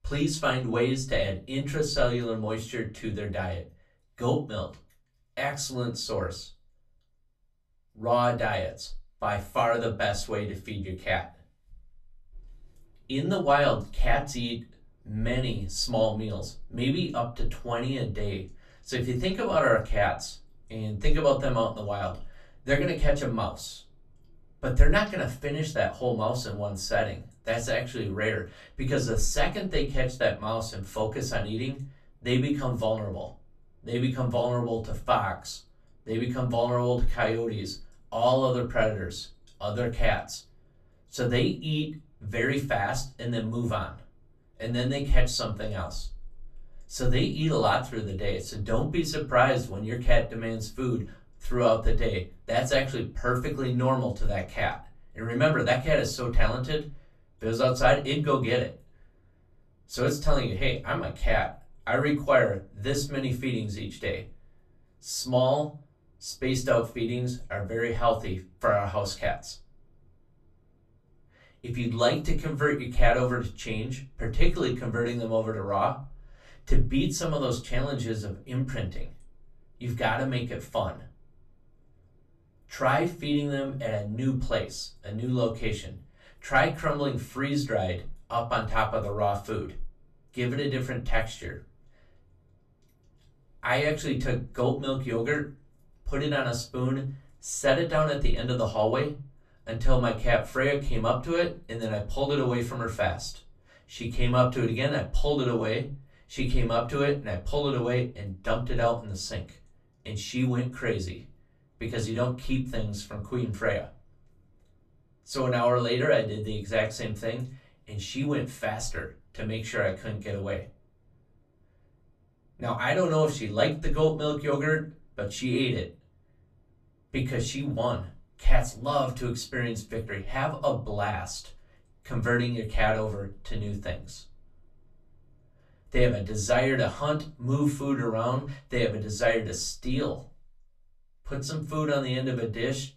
Please find ways to add intracellular moisture to their diet. Goat milk, excellent source. Raw diets, by far the best way to feed your cat. In the wild, cats eat many small meals, maybe up to 20 a day. So, if you think about our cats and think about them out in the wild, they're going to catch a mouse, but they're not going to finish that whole mouse in one setting. That's actually rare because the second they catch that mouse and focus on eating, they become vulnerable. They become vulnerable to fox, they become vulnerable to coyotes, all other predators, other cats. So, they eat very fast and then move on, and then they catch something else. So, they eat a lot through the day. So, don't be surprised when your cat demands food throughout the day. That's actually perfectly normal to that cat. And remember, that cat is so talented, if it was outside, it'd go get it. So, it's telling you, hey, I'm a cat. I require this many feedings each day. Small, spaced out feedings are very healthy for our house cats. If you'd like to convert your cat over to change, particularly converting them over to raw, to beat some of those challenges of imprinting, you've got to make it fun. Try feeding them at a new place, a new location. Try crumbling freeze dried up on top of the raw food. Give it a different texture. I actually took goat milk yogurt, put it on a spoon, set it down at the end of the hallway until my cat Freya came up to it, and then I pulled it away from her fast. She came up to it again, I pulled it away. She came up to it and I pulled it away and dumped it out in the sink. And she went crazy because you don't keep things from Queen Freya. So, an hour later, I did the exact same thing and she went faster to make sure I couldn't get away. Now, I don't know if she liked the goat milk yogurt, but she ate it because she won. Cats love to experience victory. Have a blast converting your cat over to new things. They have a desire to hunt, move food around. They have a desire to steal. Put some food on the end of a dish,